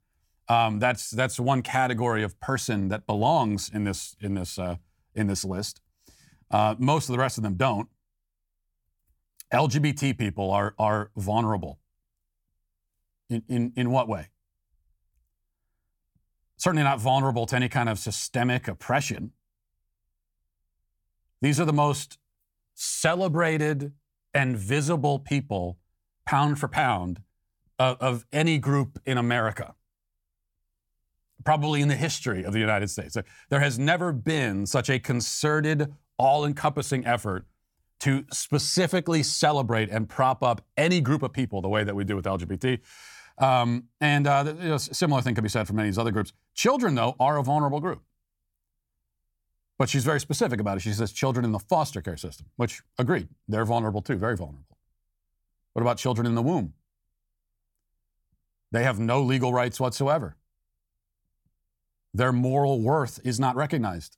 Um, that's that's one category of person that belongs in this in this uh, in this list. Uh, most of the rest of them don't. LGBT people are are vulnerable in, in, in what way? Certainly not vulnerable to any kind of systemic oppression. These are the most celebrated and visible people pound for pound of, of any group in America probably in the history of the united states there has never been such a concerted all-encompassing effort to specifically celebrate and prop up any group of people the way that we do with lgbt um, and uh, you know, a similar thing can be said for many of these other groups children though are a vulnerable group but she's very specific about it she says children in the foster care system which agreed they're vulnerable too very vulnerable what about children in the womb they have no legal rights whatsoever their moral worth is not recognized